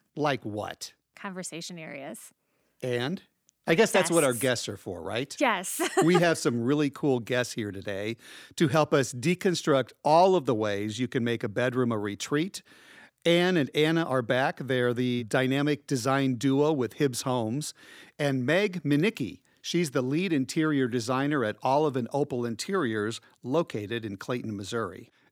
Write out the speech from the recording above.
like what conversation areas and I guess yes. that's what our guests are for, right? Yes. we have some really cool guests here today to help us deconstruct all of the ways you can make a bedroom a retreat. Ann and Anna are back. They're the dynamic design duo with Hibbs Homes. And Meg Minicky. she's the lead interior designer at Olive and Opal Interiors, located in Clayton, Missouri.